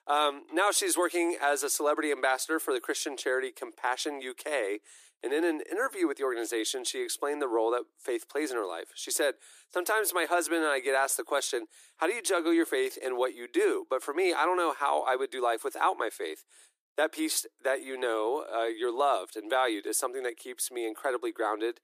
um, now she's working as a celebrity ambassador for the christian charity compassion uk and in an interview with the organization she explained the role that faith plays in her life she said sometimes my husband and i get asked the question how do you juggle your faith and what you do but for me i don't know how i would do life without my faith that piece that you know uh, you're loved and valued is something that keeps me incredibly grounded